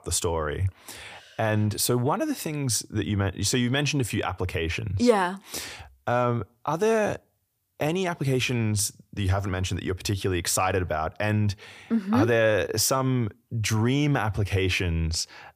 the story. And so one of the things that you mentioned, so you mentioned a few applications. Yeah. Um, are there any applications that you haven't mentioned that you're particularly excited about? And mm-hmm. are there some dream applications